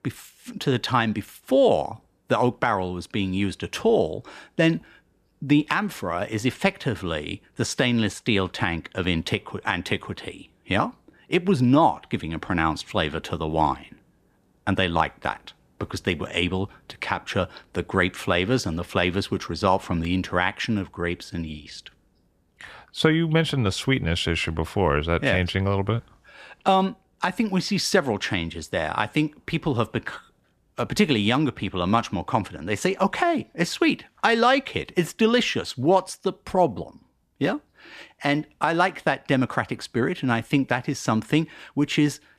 bef- to the time before the oak barrel was being used at all then the amphora is effectively the stainless steel tank of antiqu- antiquity yeah it was not giving a pronounced flavour to the wine and they liked that because they were able to capture the grape flavors and the flavors which result from the interaction of grapes and yeast. so you mentioned the sweetness issue before. is that yes. changing a little bit? Um, i think we see several changes there. i think people have become, uh, particularly younger people, are much more confident. they say, okay, it's sweet. i like it. it's delicious. what's the problem? yeah. and i like that democratic spirit, and i think that is something which is